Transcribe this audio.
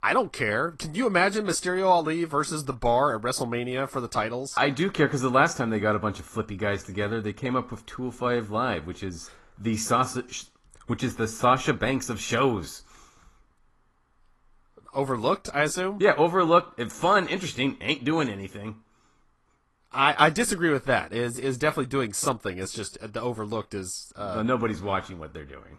I don't care. Can you imagine Mysterio Ali versus the Bar at WrestleMania for the titles? I do care because the last time they got a bunch of Flippy guys together, they came up with 205 Live, which is the sausage, which is the Sasha Banks of shows overlooked i assume yeah overlooked if fun interesting ain't doing anything i, I disagree with that it is is definitely doing something it's just the overlooked is uh, well, nobody's watching what they're doing